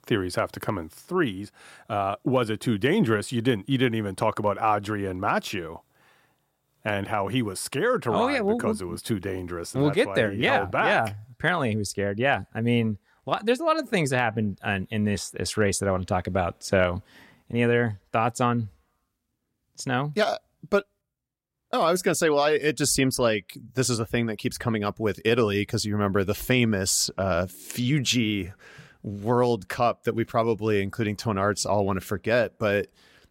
theories have to come in threes. Uh, was it too dangerous? You didn't. You didn't even talk about Audrey and Matthew, and how he was scared to oh, ride yeah, well, because we'll, it was too dangerous. We'll get there. He yeah, yeah. Apparently he was scared. Yeah. I mean, well, there's a lot of things that happened in this this race that I want to talk about. So, any other thoughts on snow? Yeah, but. Oh, I was going to say, well, I, it just seems like this is a thing that keeps coming up with Italy because you remember the famous uh, Fuji World Cup that we probably, including Tone Arts, all want to forget. But